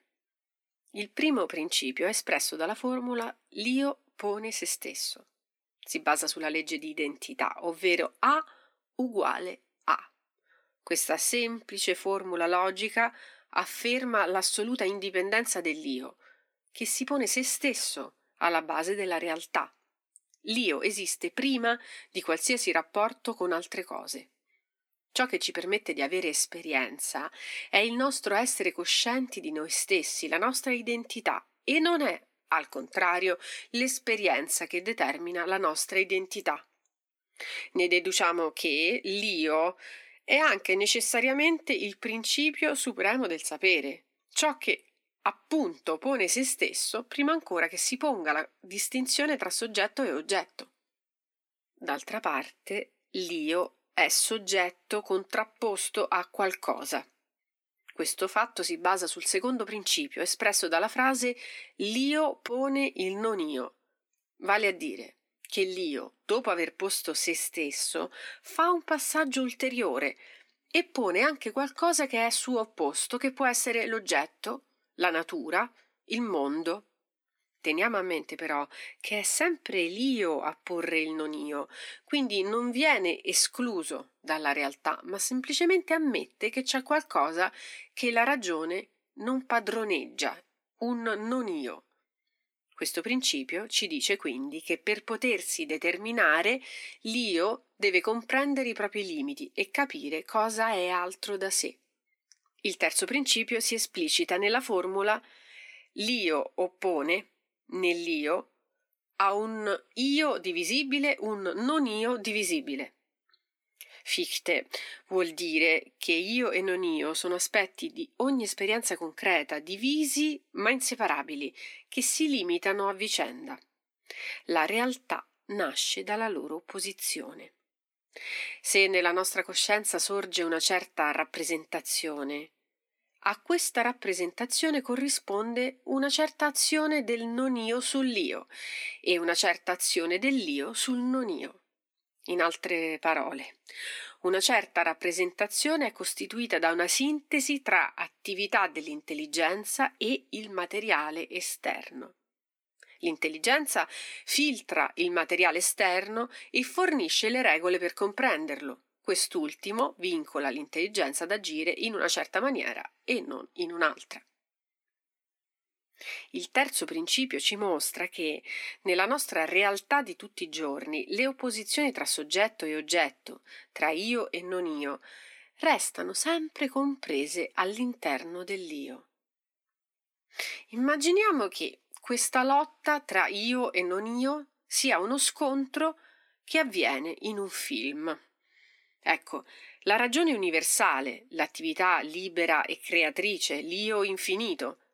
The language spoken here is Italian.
Il primo principio è espresso dalla formula l'io pone se stesso. Si basa sulla legge di identità, ovvero A uguale A. Questa semplice formula logica afferma l'assoluta indipendenza dell'io, che si pone se stesso alla base della realtà. L'io esiste prima di qualsiasi rapporto con altre cose. Ciò che ci permette di avere esperienza è il nostro essere coscienti di noi stessi, la nostra identità e non è, al contrario, l'esperienza che determina la nostra identità. Ne deduciamo che l'io è anche necessariamente il principio supremo del sapere, ciò che appunto pone se stesso prima ancora che si ponga la distinzione tra soggetto e oggetto. D'altra parte, l'io è soggetto contrapposto a qualcosa. Questo fatto si basa sul secondo principio espresso dalla frase Lio pone il non io. Vale a dire che l'io, dopo aver posto se stesso, fa un passaggio ulteriore e pone anche qualcosa che è suo opposto, che può essere l'oggetto, la natura, il mondo. Teniamo a mente però che è sempre l'io a porre il non io, quindi non viene escluso dalla realtà, ma semplicemente ammette che c'è qualcosa che la ragione non padroneggia, un non io. Questo principio ci dice quindi che per potersi determinare l'io deve comprendere i propri limiti e capire cosa è altro da sé. Il terzo principio si esplicita nella formula l'io oppone. Nell'io ha un io divisibile, un non io divisibile. Fichte vuol dire che io e non io sono aspetti di ogni esperienza concreta, divisi ma inseparabili, che si limitano a vicenda. La realtà nasce dalla loro posizione. Se nella nostra coscienza sorge una certa rappresentazione, a questa rappresentazione corrisponde una certa azione del non-Io sull'Io e una certa azione dell'Io sul non-Io. In altre parole, una certa rappresentazione è costituita da una sintesi tra attività dell'intelligenza e il materiale esterno. L'intelligenza filtra il materiale esterno e fornisce le regole per comprenderlo quest'ultimo vincola l'intelligenza ad agire in una certa maniera e non in un'altra. Il terzo principio ci mostra che nella nostra realtà di tutti i giorni le opposizioni tra soggetto e oggetto, tra io e non io, restano sempre comprese all'interno dell'io. Immaginiamo che questa lotta tra io e non io sia uno scontro che avviene in un film. Ecco, la ragione universale, l'attività libera e creatrice, l'io infinito,